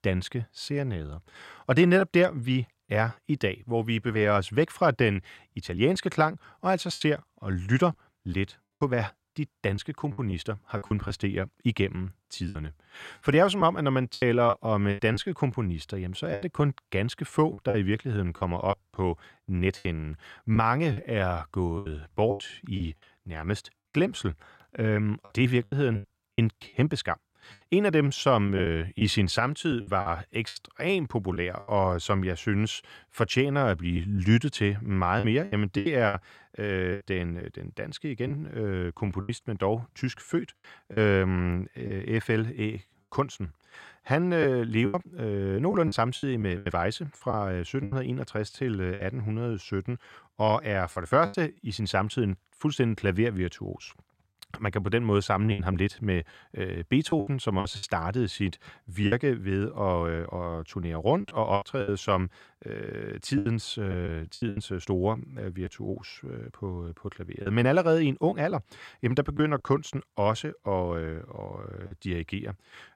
danske serenader. Og det er netop der, vi er i dag, hvor vi bevæger os væk fra den italienske klang og altså ser og lytter lidt på hver de danske komponister har kun præsteret igennem tiderne. For det er jo som om, at når man taler om danske komponister, jamen så er det kun ganske få, der i virkeligheden kommer op på nethænden. Mange er gået bort i nærmest glemsel, øhm, og det er i virkeligheden en kæmpe skam. En af dem, som øh, i sin samtid var ekstremt populær, og som jeg synes fortjener at blive lyttet til meget mere, jamen det er øh, den, den danske igen øh, komponist, men dog tysk født, øh, F.L.E. kunsen. Han øh, lever øh, nogenlunde samtidig med Vejse fra øh, 1761 til øh, 1817, og er for det første i sin samtid fuldstændig klavervirtuos. Man kan på den måde sammenligne ham lidt med øh, Beethoven, som også startede sit virke ved at, øh, at turnere rundt og optræde som øh, tidens, øh, tidens store øh, virtuos øh, på på klaveret. Men allerede i en ung alder, jamen, der begynder kunsten også at, øh, at dirigere.